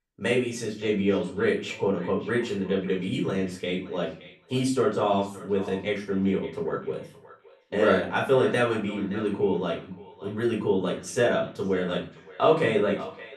Maybe since JBL's rich, quote unquote, rich in the WWE landscape, like he starts off with an extra meal to work with. And right. I feel like that would be really cool, like really cool like setup to where like, okay, like